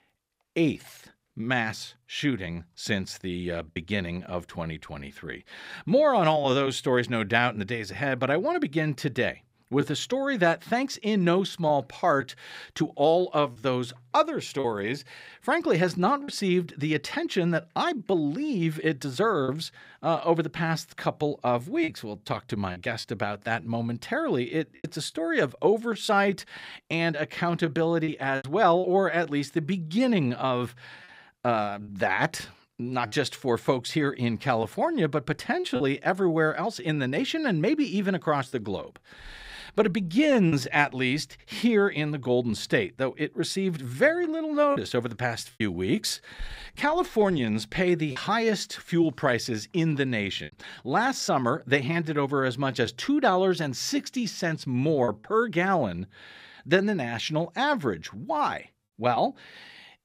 148th mass shooting since the uh, beginning of 2023. More on all of those stories, no doubt, in the days ahead, but I want to begin today. With a story that, thanks in no small part to all of those other stories, frankly, has not received the attention that I believe it deserves uh, over the past couple of weeks. We'll talk to my guest about that momentarily. It, it's a story of oversight and accountability as well, or at least the beginning of uh, that, not just for folks here in California, but potentially everywhere else in the nation and maybe even across the globe. But it begins, at least, here in the Golden State, though it received very little notice over the past few weeks. Californians pay the highest fuel prices in the nation. Last summer, they handed over as much as $2.60 more per gallon than the national average. Why? Well,